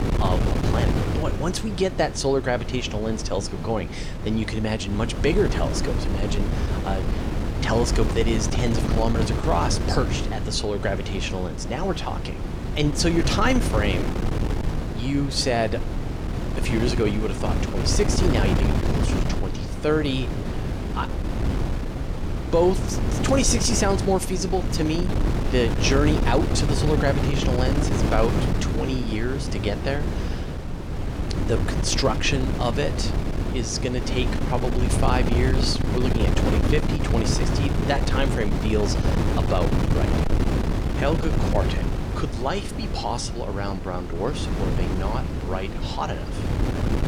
of a planet. But boy, once we get that solar gravitational lens telescope going, then you can imagine much bigger telescopes. Imagine a telescope that is tens of kilometers across perched at the solar gravitational lens. Now we're talking. And so, your time frame, you said a few years ago you would have thought 2060. Now you think it'd be closer to 2030. I, both, 2060 sounds more feasible to me the journey out to the solar gravitational lens is about 20 years to get there the construction of it is going to take probably five years we're looking at 2050 2060 that time frame feels about right helga quarting could life be possible around brown dwarfs or are they not bright hot enough